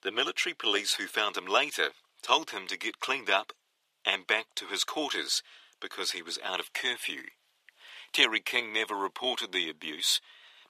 the military police who found him later told him to get cleaned up and back to his quarters because he was out of curfew terry king never reported the abuse